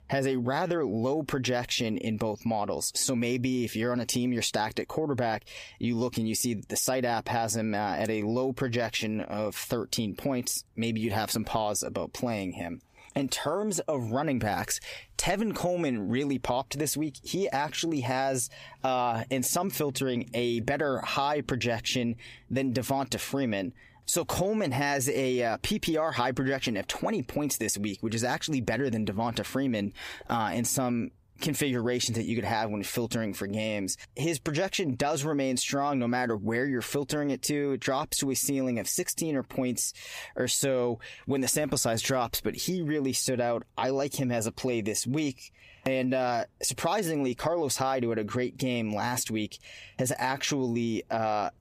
has a rather low projection in both models. So maybe if you're on a team you're stacked at quarterback, you look and you see that the site app has him uh, at a low projection of 13 points. Maybe you'd have some pause about playing him. In terms of running backs, Tevin Coleman really popped this week. He actually has, uh, in some filtering, a better high projection than Devonta Freeman so coleman has a uh, ppr high projection of 20 points this week which is actually better than devonta freeman uh, in some configurations that you could have when filtering for games his projection does remain strong no matter where you're filtering it to it drops to a ceiling of 16 or points or so when the sample size drops but he really stood out i like him as a play this week and uh, surprisingly carlos hyde who had a great game last week has actually